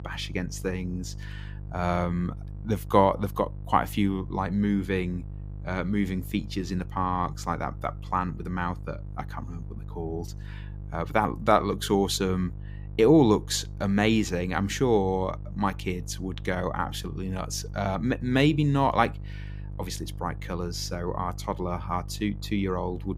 bash against things. Um, They've got they've got quite a few like moving uh, moving features in the parks like that that plant with the mouth that I can't remember what they're called uh, but that that looks awesome it all looks amazing I'm sure my kids would go absolutely nuts uh, m- maybe not like obviously it's bright colours so our toddler our two two year old